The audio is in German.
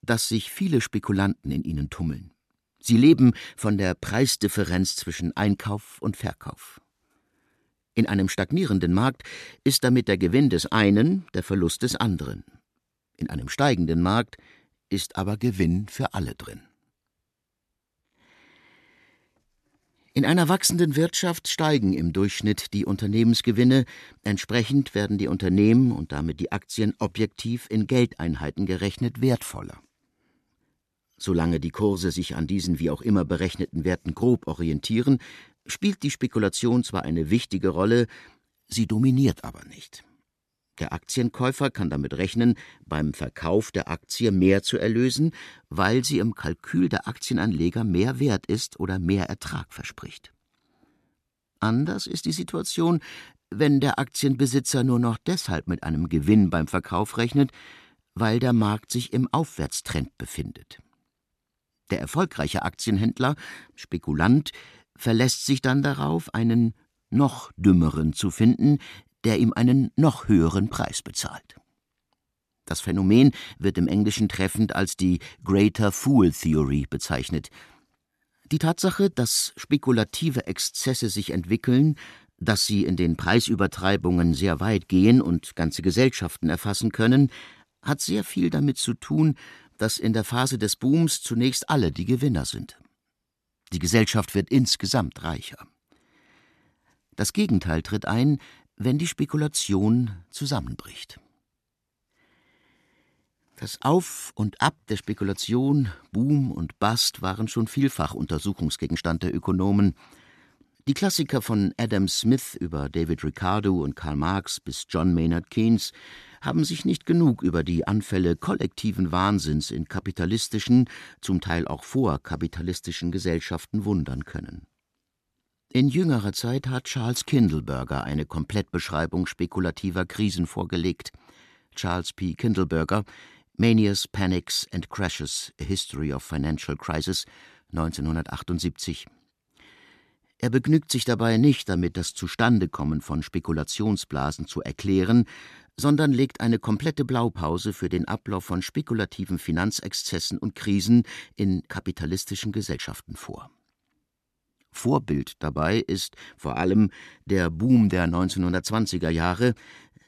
dass sich viele Spekulanten in ihnen tummeln. Sie leben von der Preisdifferenz zwischen Einkauf und Verkauf. In einem stagnierenden Markt ist damit der Gewinn des einen der Verlust des anderen, in einem steigenden Markt ist aber Gewinn für alle drin. In einer wachsenden Wirtschaft steigen im Durchschnitt die Unternehmensgewinne, entsprechend werden die Unternehmen und damit die Aktien objektiv in Geldeinheiten gerechnet wertvoller. Solange die Kurse sich an diesen wie auch immer berechneten Werten grob orientieren, spielt die Spekulation zwar eine wichtige Rolle, sie dominiert aber nicht. Der Aktienkäufer kann damit rechnen, beim Verkauf der Aktie mehr zu erlösen, weil sie im Kalkül der Aktienanleger mehr Wert ist oder mehr Ertrag verspricht. Anders ist die Situation, wenn der Aktienbesitzer nur noch deshalb mit einem Gewinn beim Verkauf rechnet, weil der Markt sich im Aufwärtstrend befindet. Der erfolgreiche Aktienhändler, Spekulant, verlässt sich dann darauf, einen noch Dümmeren zu finden, der ihm einen noch höheren Preis bezahlt. Das Phänomen wird im Englischen treffend als die Greater Fool Theory bezeichnet. Die Tatsache, dass spekulative Exzesse sich entwickeln, dass sie in den Preisübertreibungen sehr weit gehen und ganze Gesellschaften erfassen können, hat sehr viel damit zu tun, dass in der Phase des Booms zunächst alle die Gewinner sind. Die Gesellschaft wird insgesamt reicher. Das Gegenteil tritt ein, wenn die Spekulation zusammenbricht. Das Auf und Ab der Spekulation, Boom und Bast waren schon vielfach Untersuchungsgegenstand der Ökonomen, die Klassiker von Adam Smith über David Ricardo und Karl Marx bis John Maynard Keynes haben sich nicht genug über die Anfälle kollektiven Wahnsinns in kapitalistischen, zum Teil auch vorkapitalistischen Gesellschaften wundern können. In jüngerer Zeit hat Charles Kindleberger eine Komplettbeschreibung spekulativer Krisen vorgelegt. Charles P. Kindleberger, Manias, Panics and Crashes, A History of Financial Crisis, 1978. Er begnügt sich dabei nicht damit, das Zustandekommen von Spekulationsblasen zu erklären, sondern legt eine komplette Blaupause für den Ablauf von spekulativen Finanzexzessen und Krisen in kapitalistischen Gesellschaften vor. Vorbild dabei ist vor allem der Boom der 1920er Jahre,